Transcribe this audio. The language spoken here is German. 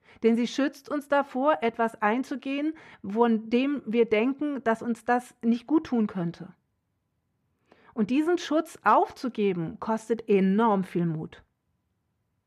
denn sie schützt uns davor, etwas einzugehen, von dem wir denken, dass uns das nicht gut tun könnte. Und diesen Schutz aufzugeben, kostet enorm viel Mut.